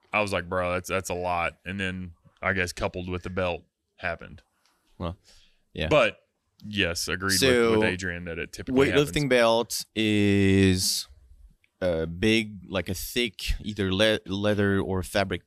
I was like, bro, that's that's a lot. And then I guess coupled with the belt happened. Well, yeah, but. Yes, agreed so with, with Adrian that it typically weightlifting happens. belt is a big, like a thick, either le- leather or fabric